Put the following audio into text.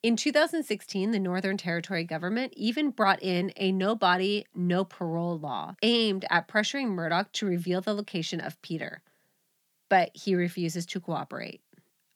In 2016, the Northern Territory government even brought in a no body, no parole law aimed at pressuring Murdoch to reveal the location of Peter. But he refuses to cooperate.